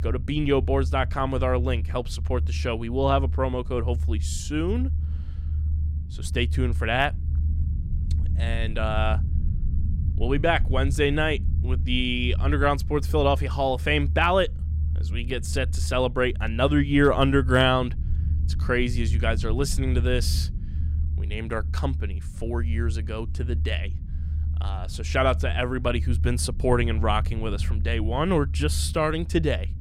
Go to Boards.com with our link. Help support the show. We will have a promo code hopefully soon. So stay tuned for that. And uh, we'll be back Wednesday night with the Underground Sports Philadelphia Hall of Fame ballot. As we get set to celebrate another year underground, it's crazy as you guys are listening to this. We named our company four years ago to the day. Uh, so, shout out to everybody who's been supporting and rocking with us from day one or just starting today.